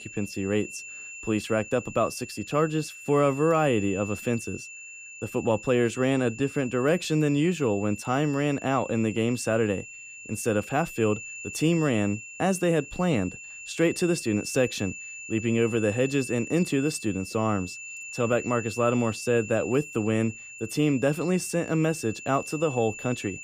rates. Police racked up about 60 charges for a variety of offenses. The football players ran a different direction than usual when time ran out in the game Saturday. Instead of half field, the team ran, as they had planned, straight to the student section, leaping over the hedges and into the students' arms. Tailback Marcus Lattimore said that with the win, the team definitely sent a message out to the whole country.